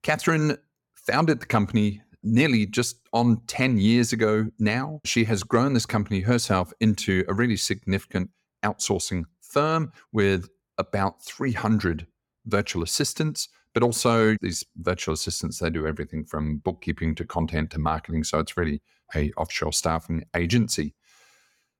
Catherine founded the company nearly just on 10 years ago now. She has grown this company herself into a really significant outsourcing firm with about 300 virtual assistants, but also these virtual assistants—they do everything from bookkeeping to content to marketing. So it's really a offshore staffing agency.